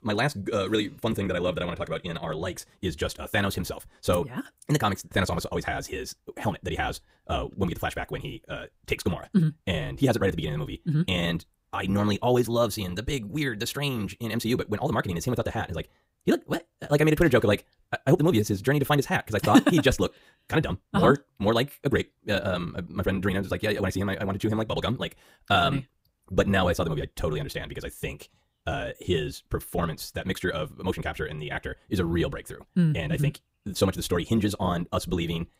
my last uh, really fun thing that i love that i want to talk about in our likes is just uh, thanos himself so yeah in the comics thanos almost always has his helmet that he has uh when we get the flashback when he uh Takes Gamora. Mm-hmm. And he has it right at the beginning of the movie. Mm-hmm. And I normally always love seeing the big, weird, the strange in MCU. But when all the marketing is him without the hat, is like, he look what? Like I made a Twitter joke of like, I-, I hope the movie is his journey to find his hat. Cause I thought he just looked kind of dumb, uh-huh. more more like a grape. Uh, um, uh, my friend drina was like, yeah, when I see him, I, I want to chew him like bubblegum. Like, um, but now i saw the movie i totally understand because i think uh, his performance that mixture of motion capture and the actor is a real breakthrough mm. and mm-hmm. i think so much of the story hinges on us believing